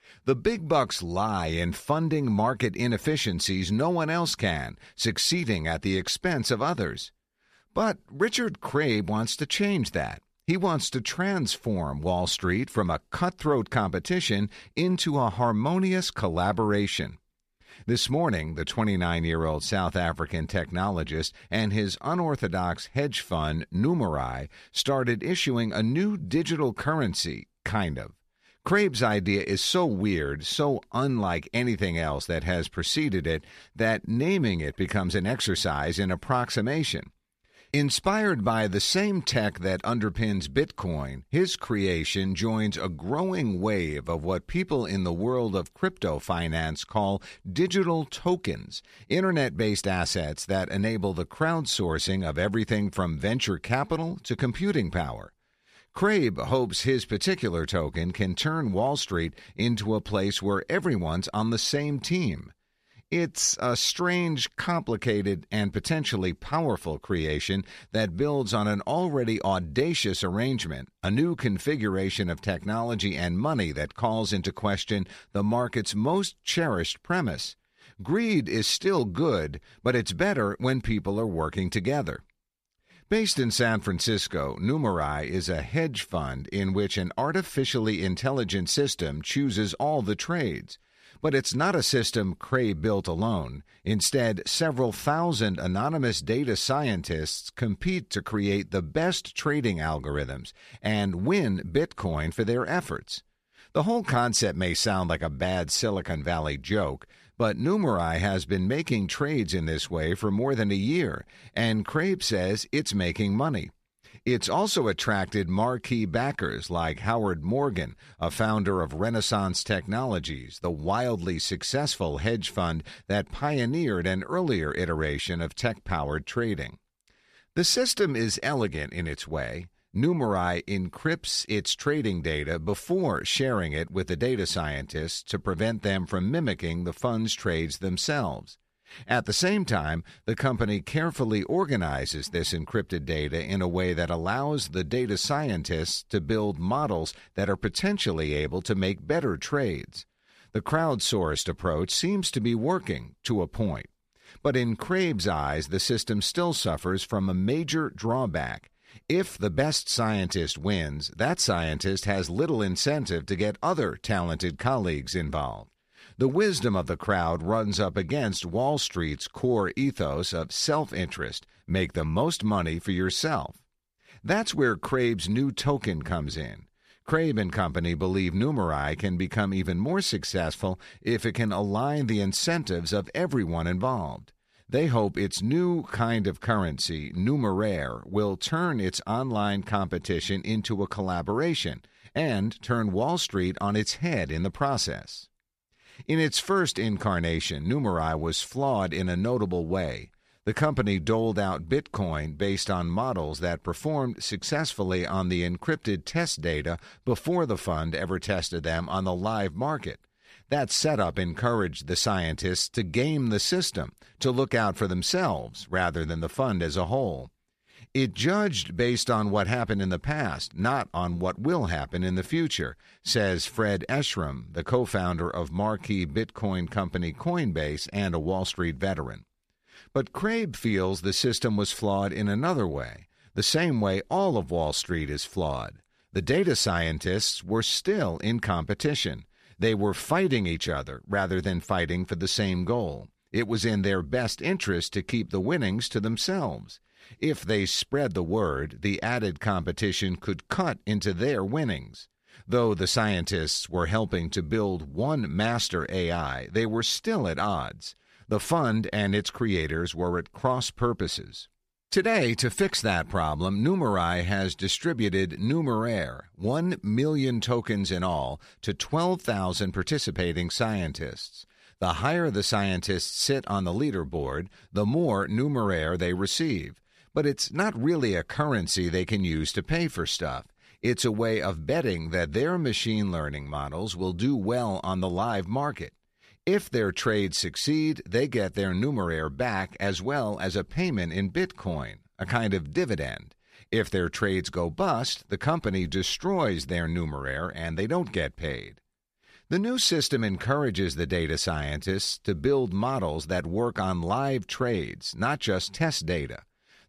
the big bucks lie in funding market inefficiencies no one else can, succeeding at the expense of others. But Richard Crabe wants to change that. He wants to transform Wall Street from a cutthroat competition into a harmonious collaboration. This morning, the 29-year-old South African technologist and his unorthodox hedge fund Numerai started issuing a new digital currency kind of. Crabe's idea is so weird, so unlike anything else that has preceded it that naming it becomes an exercise in approximation. Inspired by the same tech that underpins Bitcoin, his creation joins a growing wave of what people in the world of crypto finance call digital tokens, internet based assets that enable the crowdsourcing of everything from venture capital to computing power. Crabe hopes his particular token can turn Wall Street into a place where everyone's on the same team it's a strange complicated and potentially powerful creation that builds on an already audacious arrangement a new configuration of technology and money that calls into question the market's most cherished premise. greed is still good but it's better when people are working together based in san francisco numerai is a hedge fund in which an artificially intelligent system chooses all the trades. But it's not a system Krabe built alone. Instead, several thousand anonymous data scientists compete to create the best trading algorithms and win Bitcoin for their efforts. The whole concept may sound like a bad Silicon Valley joke, but Numeri has been making trades in this way for more than a year, and Krabe says it's making money. It's also attracted marquee backers like Howard Morgan, a founder of Renaissance Technologies, the wildly successful hedge fund that pioneered an earlier iteration of tech powered trading. The system is elegant in its way. Numeri encrypts its trading data before sharing it with the data scientists to prevent them from mimicking the fund's trades themselves. At the same time, the company carefully organizes this encrypted data in a way that allows the data scientists to build models that are potentially able to make better trades. The crowdsourced approach seems to be working to a point. But in Krebs' eyes, the system still suffers from a major drawback. If the best scientist wins, that scientist has little incentive to get other talented colleagues involved. The wisdom of the crowd runs up against Wall Street's core ethos of self-interest, make the most money for yourself. That's where Crave's new token comes in. Crave and Company believe Numerai can become even more successful if it can align the incentives of everyone involved. They hope its new kind of currency, Numeraire, will turn its online competition into a collaboration and turn Wall Street on its head in the process. In its first incarnation, Numeri was flawed in a notable way. The company doled out Bitcoin based on models that performed successfully on the encrypted test data before the fund ever tested them on the live market. That setup encouraged the scientists to game the system, to look out for themselves rather than the fund as a whole. It judged based on what happened in the past, not on what will happen in the future, says Fred Eshram, the co founder of marquee Bitcoin company Coinbase and a Wall Street veteran. But Crabe feels the system was flawed in another way, the same way all of Wall Street is flawed. The data scientists were still in competition, they were fighting each other rather than fighting for the same goal. It was in their best interest to keep the winnings to themselves. If they spread the word, the added competition could cut into their winnings. Though the scientists were helping to build one master AI, they were still at odds. The fund and its creators were at cross purposes. Today, to fix that problem, Numeri has distributed Numeraire, 1 million tokens in all, to 12,000 participating scientists. The higher the scientists sit on the leaderboard, the more numeraire they receive. But it's not really a currency they can use to pay for stuff. It's a way of betting that their machine learning models will do well on the live market. If their trades succeed, they get their numeraire back as well as a payment in Bitcoin, a kind of dividend. If their trades go bust, the company destroys their numeraire and they don't get paid. The new system encourages the data scientists to build models that work on live trades, not just test data.